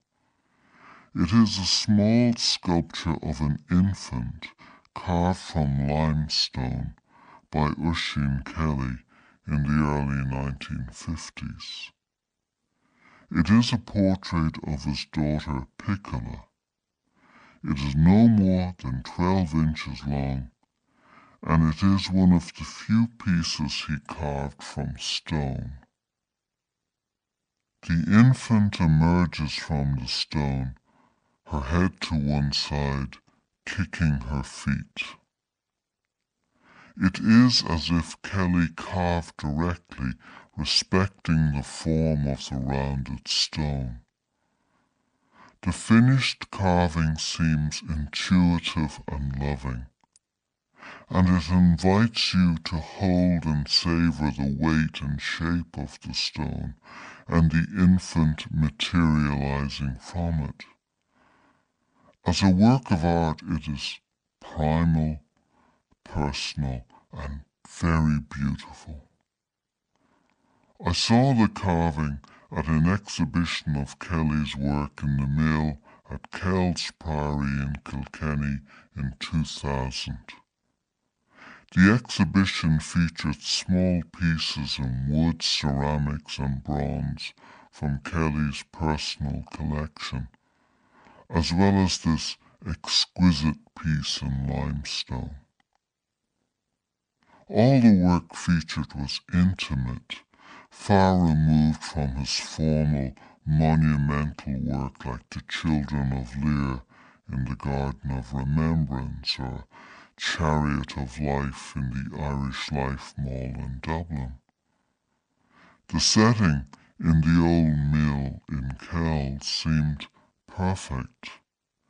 It is a small sculpture of an infant carved from limestone by Ushin Kelly in the early nineteen fifties. It is a portrait of his daughter Piccola. It is no more than twelve inches long, and it is one of the few pieces he carved from stone. The infant emerges from the stone, her head to one side, kicking her feet. It is as if Kelly carved directly respecting the form of the rounded stone. The finished carving seems intuitive and loving and it invites you to hold and savor the weight and shape of the stone and the infant materializing from it. As a work of art, it is primal, personal, and very beautiful. I saw the carving at an exhibition of Kelly's work in the mill at Kells Priory in Kilkenny in 2000. The exhibition featured small pieces in wood, ceramics, and bronze from Kelly's personal collection, as well as this exquisite piece in limestone. All the work featured was intimate, far removed from his formal monumental work like The Children of Lear in the Garden of Remembrance or Chariot of Life in the Irish Life Mall in Dublin. The setting in the old mill in Kells seemed perfect,